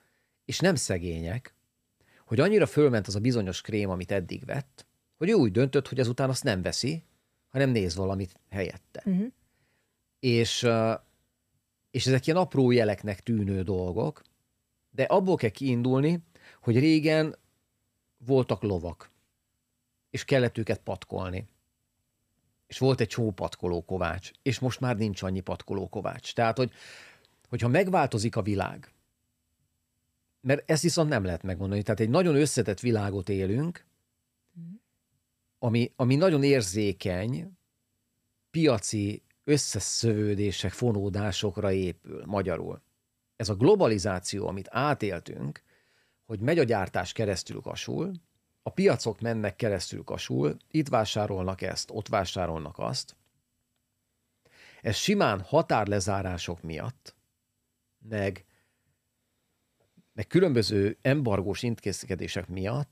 és nem szegények, hogy annyira fölment az a bizonyos krém, amit eddig vett, hogy ő úgy döntött, hogy ezután azt nem veszi, hanem néz valamit helyette. Uh-huh. És, uh, és ezek ilyen apró jeleknek tűnő dolgok, de abból kell kiindulni, hogy régen voltak lovak, és kellett őket patkolni és volt egy csó kovács, és most már nincs annyi patkoló kovács. Tehát, hogy, hogyha megváltozik a világ, mert ezt viszont nem lehet megmondani, tehát egy nagyon összetett világot élünk, ami, ami nagyon érzékeny, piaci összeszövődések, fonódásokra épül magyarul. Ez a globalizáció, amit átéltünk, hogy megy a gyártás keresztül kasul, a piacok mennek keresztül kasul, itt vásárolnak ezt, ott vásárolnak azt. Ez simán határlezárások miatt, meg, meg különböző embargós intézkedések